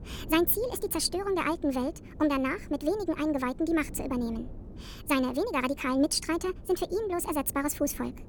Sein Ziel ist die Zerstörung der alten Welt, um danach mit wenigen Eingeweihten die Macht zu übernehmen. Seine weniger radikalen Mitstreiter sind für ihn bloß ersetzbares Fußvolk.